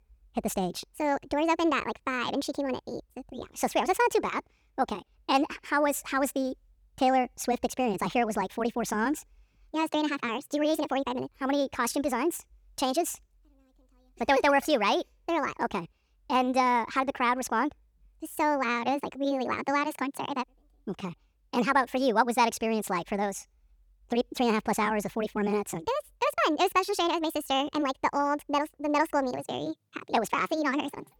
Hit the stage. So doors opened at like five, and she came on at eight. So three hours. So three hours. That's not too bad. Okay. And how was how was the Taylor Swift experience? I hear it was like forty four songs. Yeah, it was three and a half hours. Do you remember using it forty five minutes? How many costume designs changes? I don't know. I couldn't tell you. But there was there were a few, right? There were a lot. Okay. And uh, how did the crowd respond? It was so loud. It was like really loud, the loudest concert I've ever been to. Okay, and how about for you? What was that experience like for those three three and a half plus hours of forty four minutes? And- it was it was fun. It was special sharing it with my sister and like the old middle the middle school me was very happy. It was fun. For us. You know her songs.